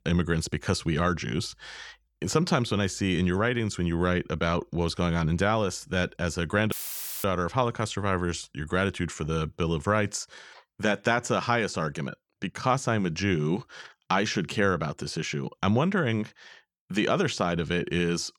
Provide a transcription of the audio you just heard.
immigrants because we are Jews. And sometimes when I see in your writings, when you write about what was going on in Dallas, that as a granddaughter of Holocaust survivors, your gratitude for the Bill of Rights, that that's a highest argument. Because I'm a Jew, I should care about this issue. I'm wondering the other side of it is